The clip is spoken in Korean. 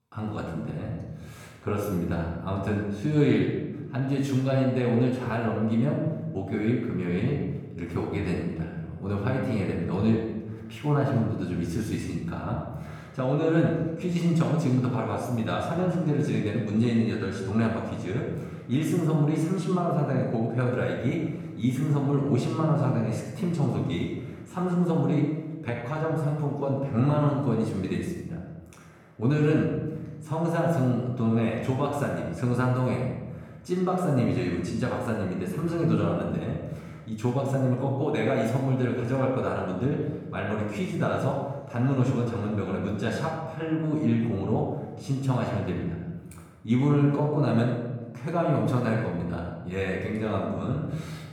한것 같은데 그렇습니다. 아무튼 수요일 한 주의 중간인데 오늘 잘 넘기면 목요일 금요일 이렇게 오게 됩니다. 여러분 오늘 파이팅해야 됩니다. 오늘. 피곤하신 분들도 좀 있을 수 있으니까 자 오늘은 퀴즈 신청 지금부터 바로 봤습니다 3연승제로 진행되는 문제있는 8시 동네 한바퀴즈 1승 선물이 30만원 상당의 고급 헤어드라이기 2승 선물 50만원 상당의 스팀 청소기 3승 선물이 백화점 상품권 100만원권이 준비되어 있습니다 오늘은 성사승동의 조박사님 성산동의 찐박사님이죠 이분 진짜 박사님인데 삼성에 도전하는데 이 조박사님을 꺾고 내가 이 선물들을 가져갈거다 하는 분들 말머리 퀴즈 달아서 단문 50원 장문백원에 문자 샵 8910으로 신청하시면 됩니다. 이분을 꺾고 나면 쾌감이 엄청날 겁니다. 예, 굉장한 분.